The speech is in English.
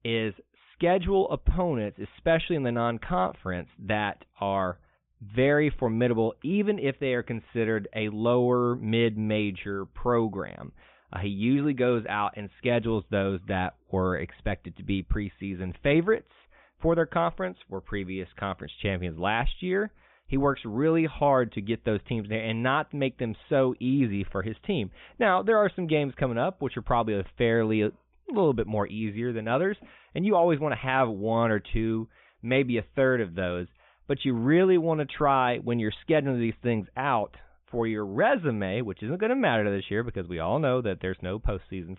Is schedule opponents, especially in the non conference, that are very formidable, even if they are considered a lower mid major program. Uh, he usually goes out and schedules those that were expected to be preseason favorites for their conference, were previous conference champions last year. He works really hard to get those teams there and not make them so easy for his team. Now, there are some games coming up which are probably a fairly a little bit more easier than others and you always want to have one or two maybe a third of those but you really want to try when you're scheduling these things out for your resume which isn't going to matter this year because we all know that there's no postseason